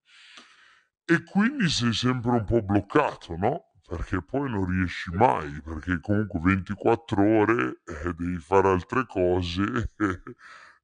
E quindi sei sempre un po' bloccato, no? Perché poi non riesci mai, perché comunque 24 ore eh, devi fare altre cose e,